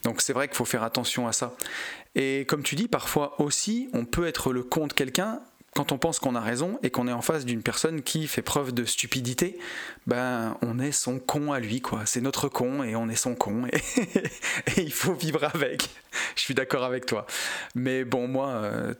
Donc c'est vrai qu'il faut faire attention à ça. Et comme tu dis, parfois aussi, on peut être le con de quelqu'un quand on pense qu'on a raison et qu'on est en face d'une personne qui fait preuve de stupidité. Ben, bah, on est son con à lui, quoi. C'est notre con et on est son con. Et, et il faut vivre avec. Je suis d'accord avec toi. Mais bon, moi, euh,